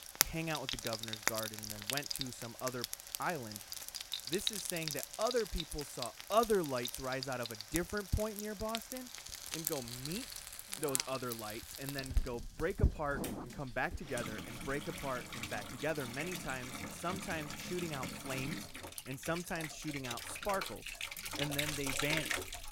hang out with the governor's garden and then went to some other island. This is saying that other people saw other lights rise out of a different point near Boston and go meet wow. those other lights and then go break apart and come back together and break apart and back together, many times, sometimes shooting out flames and sometimes shooting out sparkles, and then they vanished.